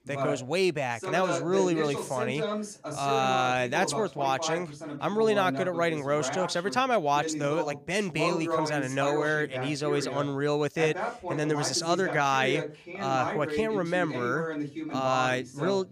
that goes way back, and that was really really funny. Uh, that's worth watching. I'm really not good at writing roast jokes. Every time I watch though, like Ben Bailey comes out of nowhere, and he's always unreal with it. And then there was this other guy uh, who I can't remember, uh, real